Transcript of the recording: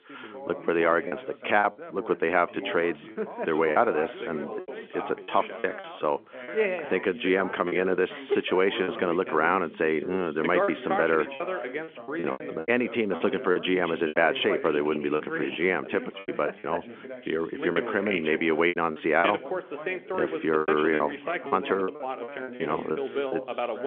look where they are against the cap, look what they have to trade their way out of this, and it's it's a tough fix. So I think a GM coming into this situation is going to look around and say, eh, there might be some better, you know, like any team that's looking for a GM is in bad shape or they wouldn't be looking for a GM typically. But, you know, if you're, if you're McCrimmon, maybe you're waiting on Seattle, if you're, you know, Hunter, you know, it's, it's,